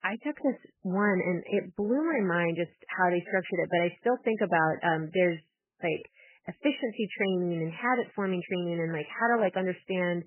I took this one, and it blew my mind just how they structured it. But I still think about um, there's like efficiency training and habit forming training, and like how to like understand